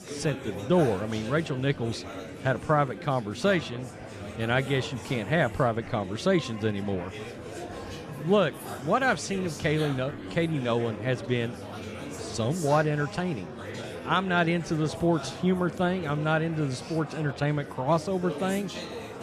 sent the door. I mean, Rachel Nichols had a private conversation, and I guess you can't have private conversations anymore. Look, what I've seen of no- Katie Nolan has been. Somewhat entertaining. I'm not into the sports humor thing. I'm not into the sports entertainment crossover thing,